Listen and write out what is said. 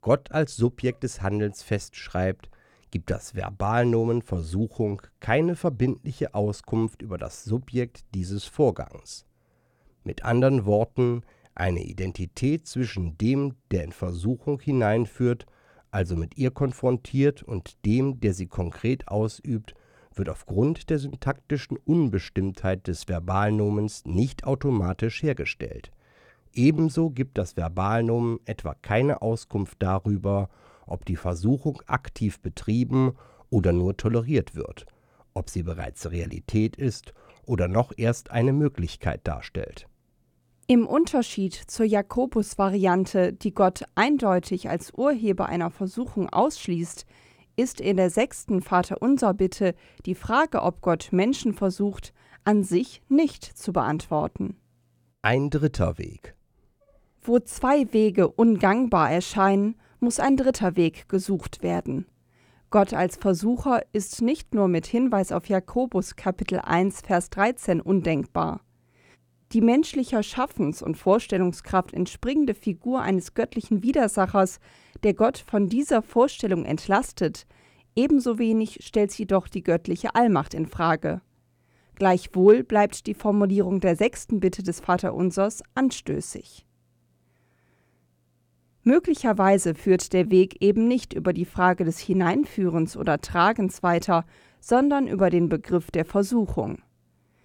Gott als Subjekt des Handelns festschreibt, gibt das Verbalnomen Versuchung keine verbindliche Auskunft über das Subjekt dieses Vorgangs. Mit anderen Worten, eine Identität zwischen dem, der in Versuchung hineinführt, also mit ihr konfrontiert, und dem, der sie konkret ausübt, wird aufgrund der syntaktischen Unbestimmtheit des Verbalnomens nicht automatisch hergestellt. Ebenso gibt das Verbalnomen etwa keine Auskunft darüber, ob die Versuchung aktiv betrieben oder nur toleriert wird, ob sie bereits Realität ist oder noch erst eine Möglichkeit darstellt. Im Unterschied zur Jakobus-Variante, die Gott eindeutig als Urheber einer Versuchung ausschließt, ist in der sechsten Vater-Unser-Bitte die Frage, ob Gott Menschen versucht, an sich nicht zu beantworten. Ein dritter Weg Wo zwei Wege ungangbar erscheinen, muss ein dritter Weg gesucht werden. Gott als Versucher ist nicht nur mit Hinweis auf Jakobus Kapitel 1 Vers 13 undenkbar. Die menschlicher Schaffens- und Vorstellungskraft entspringende Figur eines göttlichen Widersachers, der Gott von dieser Vorstellung entlastet, ebenso wenig stellt sie doch die göttliche Allmacht in Frage. Gleichwohl bleibt die Formulierung der sechsten Bitte des Vaterunsers anstößig. Möglicherweise führt der Weg eben nicht über die Frage des Hineinführens oder Tragens weiter, sondern über den Begriff der Versuchung.